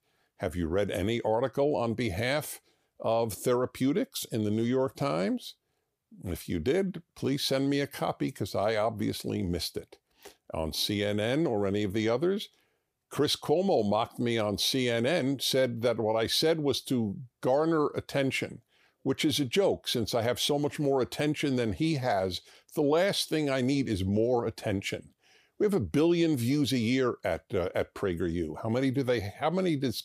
Have you read any article on behalf of therapeutics in the New York Times? If you did, please send me a copy because I obviously missed it on CNN or any of the others. Chris Cuomo mocked me on CNN, said that what I said was to garner attention, which is a joke since I have so much more attention than he has. The last thing I need is more attention. We have a billion views a year at uh, at PragerU. How many do they? How many does